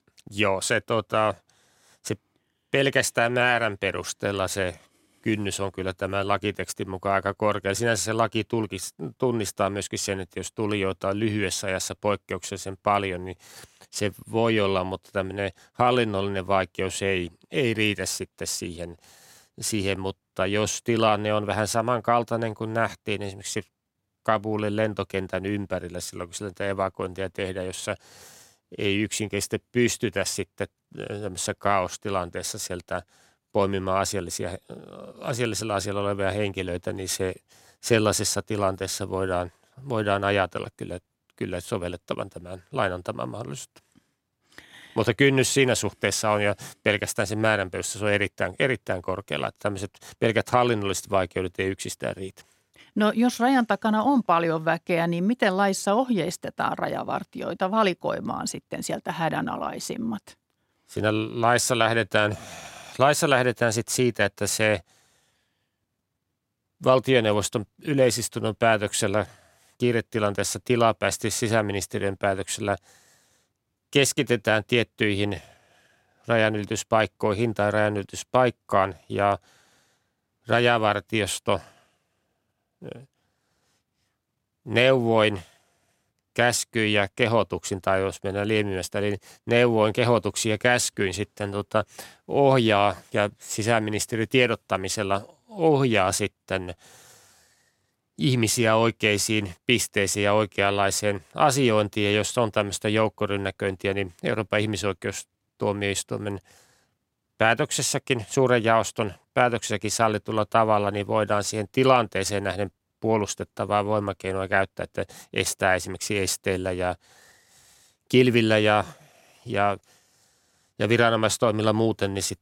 Joo, se, tota, se pelkästään määrän perusteella se kynnys on kyllä tämän lakitekstin mukaan aika korkea. Sinänsä se laki tulkis, tunnistaa myöskin sen, että jos tuli jotain lyhyessä ajassa poikkeuksellisen paljon, niin se voi olla, mutta tämmöinen hallinnollinen vaikeus ei, ei riitä sitten siihen, siihen, Mutta jos tilanne on vähän samankaltainen kuin nähtiin esimerkiksi Kabulin lentokentän ympärillä silloin, kun sillä evakointia tehdään, jossa ei yksinkertaisesti pystytä sitten tämmöisessä kaostilanteessa sieltä poimimaan asiallisia, asiallisella asialla olevia henkilöitä, niin se sellaisessa tilanteessa voidaan, voidaan ajatella kyllä, kyllä sovellettavan tämän lainantaman mahdollisuutta. Mm. Mutta kynnys siinä suhteessa on ja pelkästään sen määrän se on erittäin, erittäin korkealla. Että tämmöiset pelkät hallinnolliset vaikeudet ei yksistään riitä. No jos rajan takana on paljon väkeä, niin miten laissa ohjeistetaan rajavartioita valikoimaan sitten sieltä hädän alaisimmat? Siinä laissa lähdetään, laissa lähdetään sit siitä, että se valtioneuvoston yleisistunnon päätöksellä kiiretilanteessa tilapäisesti sisäministeriön päätöksellä keskitetään tiettyihin rajanylityspaikkoihin tai rajanylityspaikkaan ja rajavartiosto neuvoin käskyin ja kehotuksin, tai jos mennään liemimästä, niin neuvoin kehotuksia ja käskyin sitten tuota ohjaa ja sisäministeri tiedottamisella ohjaa sitten ihmisiä oikeisiin pisteisiin ja oikeanlaiseen asiointiin. Ja jos on tämmöistä joukkorynnäköintiä, niin Euroopan ihmisoikeustuomioistuimen päätöksessäkin, suuren jaoston päätöksessäkin sallitulla tavalla, niin voidaan siihen tilanteeseen nähden puolustettavaa voimakeinoa käyttää, että estää esimerkiksi esteillä ja kilvillä ja, ja, ja viranomaistoimilla muuten, niin